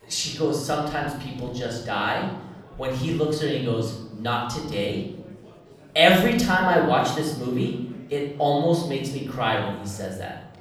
she goes. Sometimes people just die. When he looks at her and he goes, not today. Every time I watch this movie, it almost makes me cry when he says that.